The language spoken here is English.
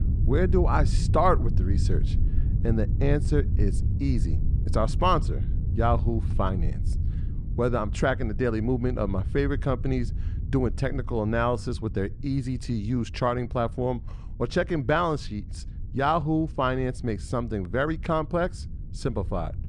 Where do I start with the research? And the answer is easy. It's our sponsor, Yahoo Finance. Whether I'm tracking the daily movement of my favorite companies, doing technical analysis with their easy to use charting platform, or checking balance sheets, Yahoo Finance makes something very complex, simplified.